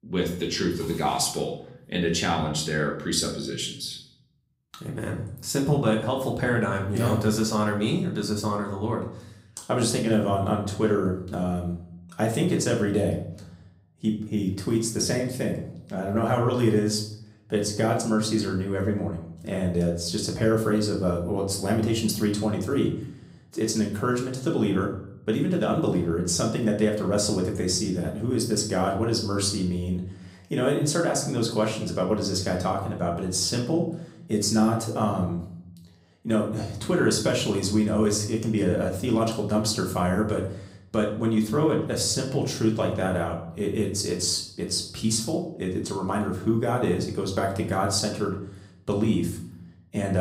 with the truth of the gospel and to challenge their presuppositions. Amen. Simple but helpful paradigm. You yeah. know, does this honor me or does this honor the Lord? I was just thinking of on on Twitter. Um, I think it's every day he he tweets the same thing. I don't know how early it is, but it's God's mercies are new every morning, and it's just a paraphrase of uh, well, it's Lamentations three twenty three. It's an encouragement to the believer, but even to the unbeliever, it's something that they have to wrestle with if they see that who is this God? What does mercy mean? You know, and start asking those questions about what is this guy talking about? But it's simple. It's not, um, you know, Twitter especially, as we know, is it can be a, a theological dumpster fire, but. But when you throw a, a simple truth like that out, it, it's, it's, it's peaceful. It, it's a reminder of who God is. It goes back to God centered belief. And